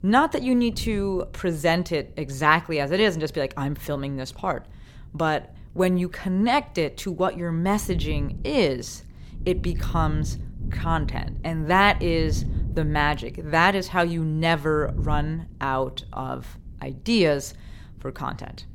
not that you need to present it exactly as it is and just be like i'm filming this part but when you connect it to what your messaging is it becomes content and that is the magic that is how you never run out of ideas for content